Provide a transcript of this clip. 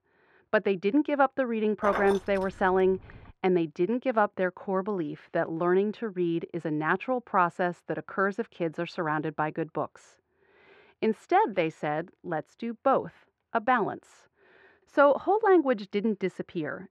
But they didn't give up the reading programs they were selling. And they didn't give up their core belief that learning to read is a natural process that occurs if kids are surrounded by good books. Instead, they said, let's do both, a balance. So whole language didn't disappear,